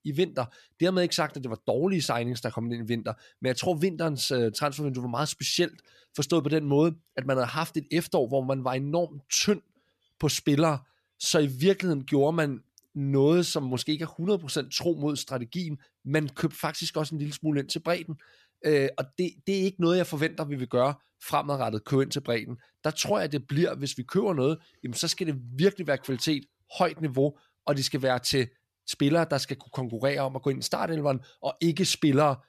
i vinter. Det har med ikke sagt, at det var dårlige signings, der kom ind i vinter, men jeg tror, vinterens uh, øh, var meget specielt forstået på den måde, at man havde haft et efterår, hvor man var enormt tynd på spillere, så i virkeligheden gjorde man noget, som måske ikke er 100% tro mod strategien, men købte faktisk også en lille smule ind til bredden. Øh, og det, det, er ikke noget, jeg forventer, vi vil gøre fremadrettet, købe ind til bredden. Der tror jeg, at det bliver, hvis vi køber noget, jamen, så skal det virkelig være kvalitet, højt niveau, og det skal være til spillere, der skal kunne konkurrere om at gå ind i startelveren, og ikke spillere,